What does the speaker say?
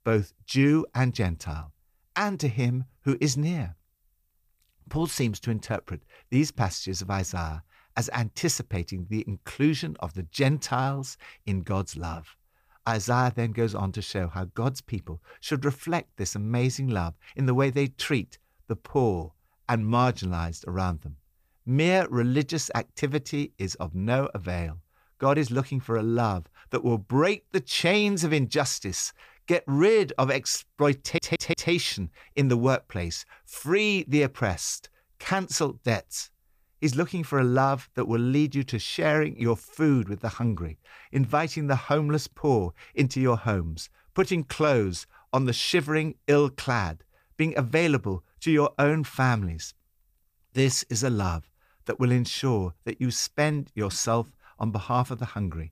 both Jew and Gentile, and to him who is near. Paul seems to interpret these passages of Isaiah as anticipating the inclusion of the Gentiles in God's love. Isaiah then goes on to show how God's people should reflect this amazing love in the way they treat the poor and marginalized around them. Mere religious activity is of no avail. God is looking for a love that will break the chains of injustice, get rid of exploitation in the workplace, free the oppressed, cancel debts. Is looking for a love that will lead you to sharing your food with the hungry, inviting the homeless poor into your homes, putting clothes on the shivering, ill clad, being available to your own families. This is a love that will ensure that you spend yourself on behalf of the hungry